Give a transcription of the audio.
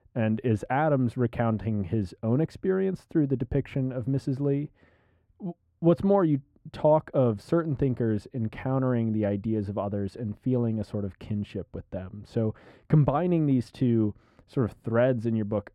and is Adams recounting his own experience through the depiction of Mrs Lee what's more you talk of certain thinkers encountering the ideas of others and feeling a sort of kinship with them so combining these two sort of threads in your book